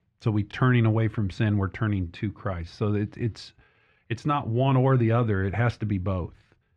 so we turning away from sin, we're turning to Christ. so it, it's it's not one or the other. it has to be both.